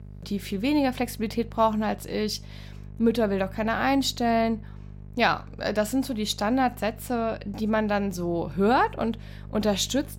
die viel weniger Flexibilität brauchen als ich. Mütter will doch keiner einstellen. Ja, das sind so die Standardsätze, die man dann so hört. Und